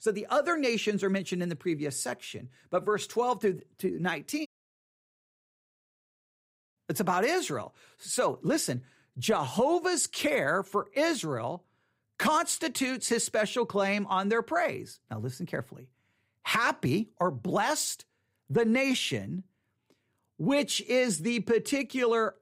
So the other nations are mentioned in the previous section, but verse twelve to nineteen, It's about Israel. So listen, Jehovah's care for Israel constitutes his special claim on their praise. Now listen carefully. Happy or blessed, the nation, which is the particular